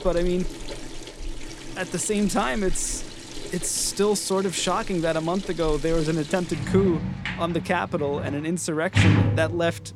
but i mean at the same time it's it's still sort of shocking that a month ago there was an attempted coup on the Capitol and an insurrection that left